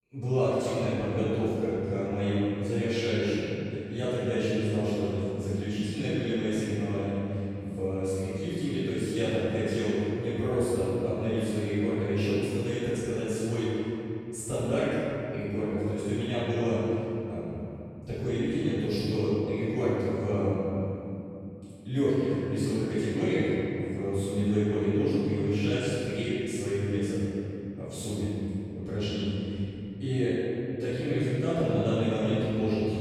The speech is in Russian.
э, была активная подготовка к моим завершающим. Я тогда еще не знал, что они заключительные были, мои соревнования в стритлифтинге. То есть я там хотел не просто обновить свои рекорды, а еще установить, так сказать, свой стандарт рекордов. То есть, у меня было. Э, Такое видение то, что рекорд в легких весовых категориях в сумме двоеборья должен превышать три своих веса в сумме упражнений. И таким результатом на данный момент может